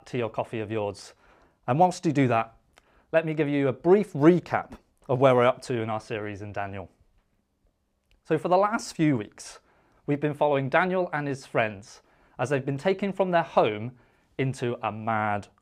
tea or coffee of yours and whilst you do that let me give you a brief recap of where we're up to in our series in Daniel. So, for the last few weeks, we've been following Daniel and his friends as they've been taken from their home into a mad